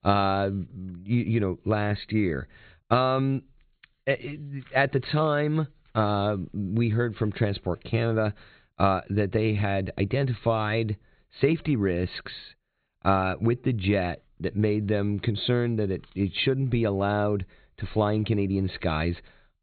you, you know, last year. Um, at the time, uh, we heard from Transport Canada uh, that they had identified safety risks. Uh, with the jet that made them concerned that it, it shouldn't be allowed to fly in Canadian skies